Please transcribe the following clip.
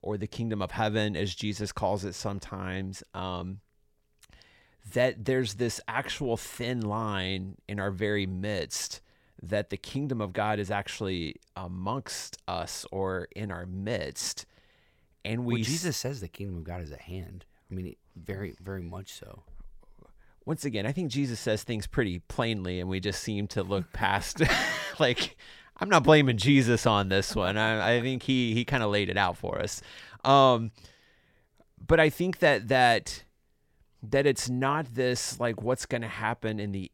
or the kingdom of heaven as Jesus calls it sometimes um, that there's this actual thin line in our very midst that the kingdom of God is actually amongst us or in our midst and we well, Jesus s- says the kingdom of God is at hand I mean, very, very much so. Once again, I think Jesus says things pretty plainly, and we just seem to look past. like, I'm not blaming Jesus on this one. I, I think he he kind of laid it out for us. Um, but I think that that that it's not this like what's going to happen in the